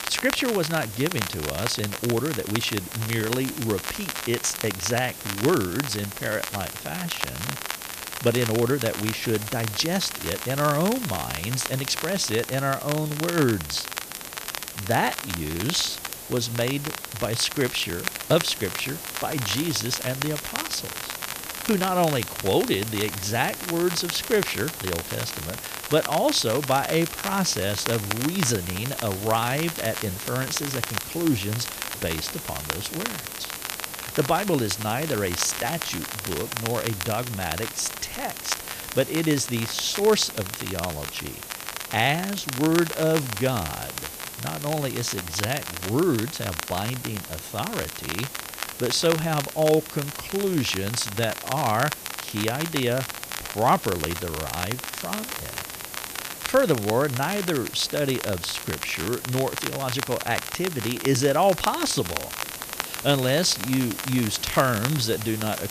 Scripture was not given to us in order that we should merely repeat its exact words in parrot-like fashion. But in order that we should digest it in our own minds and express it in our own words. That use was made by Scripture, of Scripture, by Jesus and the Apostles, who not only quoted the exact words of Scripture, the Old Testament, but also by a process of reasoning arrived at inferences and conclusions based upon those words. The Bible is neither a statute book nor a dogmatic text, but it is the source of theology as word of God. Not only its exact words have binding authority, but so have all conclusions that are key idea properly derived from it. Furthermore, neither study of scripture nor theological activity is at all possible Unless you use terms that do not